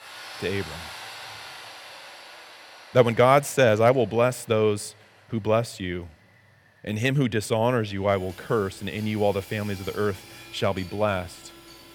to abram that when god says i will bless those who bless you and him who dishonors you, I will curse, and in you all the families of the earth shall be blessed.